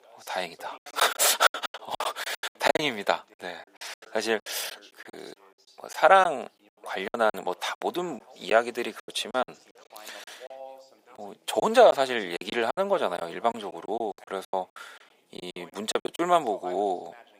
어, 다행이다. 어, 다행입니다. 네. 사실, 그, 뭐 사랑 관련한, 뭐, 다, 모든 이야기들이 그렇지만, 뭐, 저 혼자 사실 얘기를 하는 거잖아요, 일방적으로. 그래서, 이 문자 몇 줄만 보고,